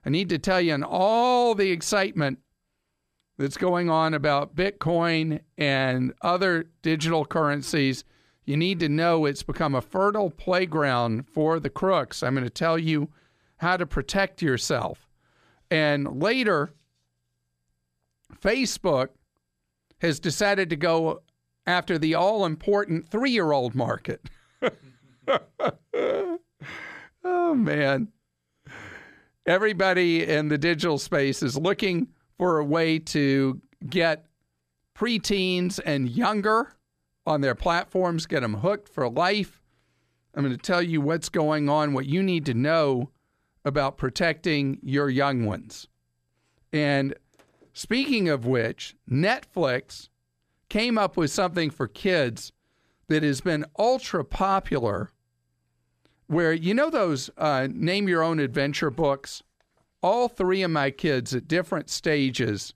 I need to tell you, in all the excitement, that's going on about Bitcoin and other digital currencies. You need to know it's become a fertile playground for the crooks. I'm going to tell you how to protect yourself. And later, Facebook has decided to go after the all important three year old market. oh, man. Everybody in the digital space is looking. For a way to get preteens and younger on their platforms, get them hooked for life. I'm going to tell you what's going on, what you need to know about protecting your young ones. And speaking of which, Netflix came up with something for kids that has been ultra popular, where you know those uh, name your own adventure books. All three of my kids at different stages,